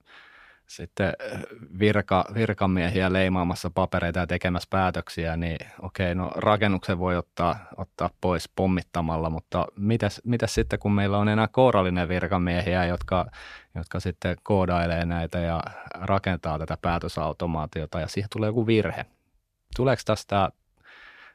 sitten virka, virkamiehiä leimaamassa papereita ja tekemässä päätöksiä, niin okei, no rakennuksen voi ottaa, ottaa pois pommittamalla, mutta mitäs, sitten, kun meillä on enää koorallinen virkamiehiä, jotka, jotka sitten koodailee näitä ja rakentaa tätä päätösautomaatiota ja siihen tulee joku virhe. Tuleeko tästä